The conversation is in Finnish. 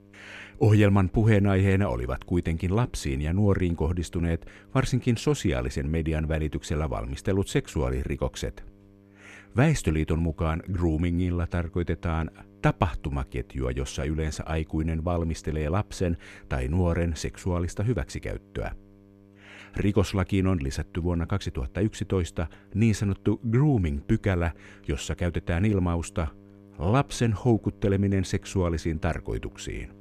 Ohjelman puheenaiheena olivat kuitenkin lapsiin ja nuoriin kohdistuneet, varsinkin sosiaalisen median välityksellä valmistellut seksuaalirikokset. Väestöliiton mukaan groomingilla tarkoitetaan tapahtumaketjua, jossa yleensä aikuinen valmistelee lapsen tai nuoren seksuaalista hyväksikäyttöä. Rikoslakiin on lisätty vuonna 2011 niin sanottu grooming-pykälä, jossa käytetään ilmausta lapsen houkutteleminen seksuaalisiin tarkoituksiin.